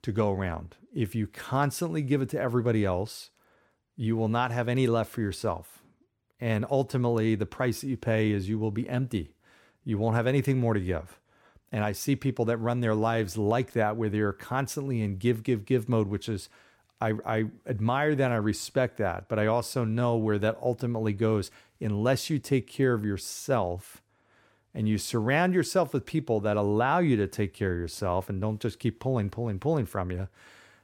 to go around. If you constantly give it to everybody else, you will not have any left for yourself. And ultimately, the price that you pay is you will be empty. You won't have anything more to give. And I see people that run their lives like that, where they're constantly in give, give, give mode, which is. I, I admire that and i respect that but i also know where that ultimately goes unless you take care of yourself and you surround yourself with people that allow you to take care of yourself and don't just keep pulling pulling pulling from you